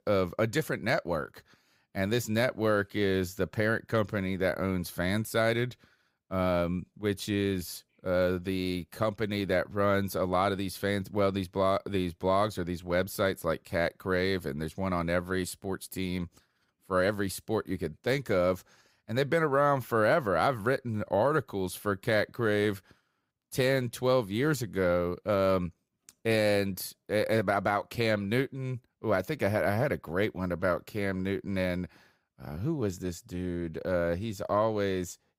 of a different network, and this network is the parent company that owns FanSided, um, which is uh, the company that runs a lot of these fans. Well, these blog these blogs or these websites like Cat Crave, and there's one on every sports team for every sport you can think of and they've been around forever i've written articles for cat crave 10 12 years ago um, and, and about cam newton oh i think i had I had a great one about cam newton and uh, who was this dude uh, he's always